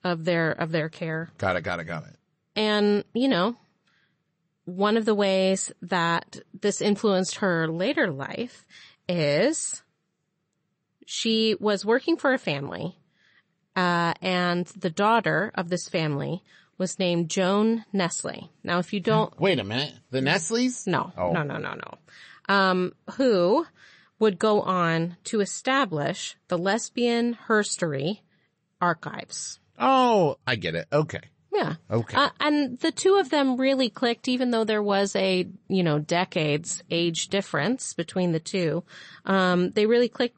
of their of their care. Got it. Got it. Got it. And you know. One of the ways that this influenced her later life is she was working for a family, uh, and the daughter of this family was named Joan Nestle. Now, if you don't wait a minute, the Nestle's no, oh. no, no, no, no. Um, who would go on to establish the Lesbian Herstory Archives? Oh, I get it. Okay. Yeah. Okay. Uh, and the two of them really clicked, even though there was a you know decades age difference between the two. Um, they really